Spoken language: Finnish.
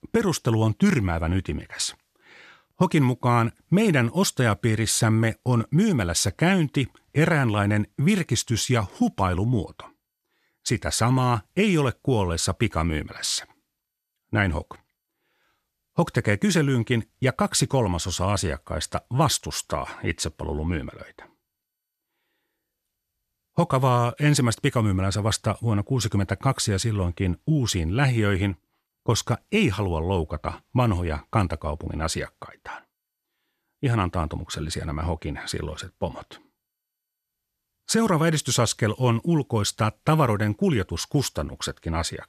perustelu on tyrmäävän ytimekäs. HOKin mukaan meidän ostajapiirissämme on myymälässä käynti eräänlainen virkistys- ja hupailumuoto. Sitä samaa ei ole kuolleessa pikamyymälässä. Näin HOK. HOK tekee kyselyynkin, ja kaksi kolmasosa asiakkaista vastustaa itsepalvelumyymälöitä. Hokavaa ensimmäistä pikamyymälänsä vasta vuonna 1962 ja silloinkin uusiin lähiöihin, koska ei halua loukata vanhoja kantakaupungin asiakkaitaan. Ihan antaantumuksellisia nämä Hokin silloiset pomot. Seuraava edistysaskel on ulkoistaa tavaroiden kuljetuskustannuksetkin